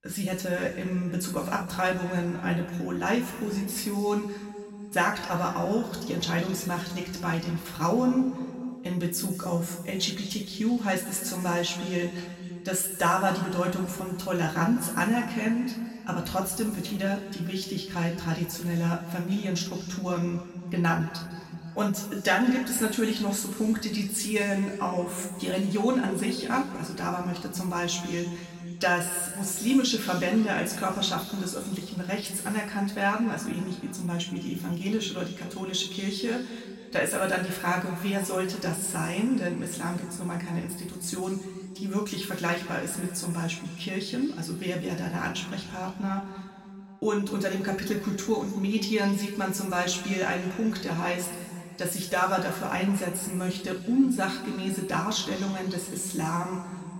sie hätte im Bezug auf Abtreibungen eine Pro-Life-Position, sagt aber auch, die Entscheidungsmacht liegt bei den Frauen. In Bezug auf LGBTQ heißt es zum Beispiel, dass war die Bedeutung von Toleranz anerkennt, aber trotzdem wird wieder die Wichtigkeit traditioneller Familienstrukturen genannt. Und dann gibt es natürlich noch so Punkte, die zielen auf die Religion an sich ab. Also, Dava möchte zum Beispiel, dass muslimische Verbände als Körperschaften des öffentlichen Rechts anerkannt werden, also ähnlich wie zum Beispiel die evangelische oder die katholische Kirche. Da ist aber dann die Frage, wer sollte das sein? Denn im Islam gibt es nun mal keine Institution, die wirklich vergleichbar ist mit zum Beispiel Kirchen. Also wer wäre da der Ansprechpartner? Und unter dem Kapitel Kultur und Medien sieht man zum Beispiel einen Punkt, der heißt, dass sich Dava dafür einsetzen möchte, unsachgemäße Darstellungen des Islam.